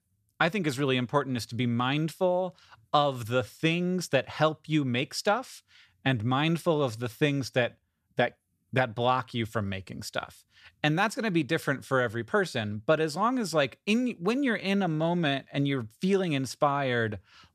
i think is really important is to be mindful of the things that help you make stuff and mindful of the things that that block you from making stuff. And that's going to be different for every person, but as long as like in when you're in a moment and you're feeling inspired,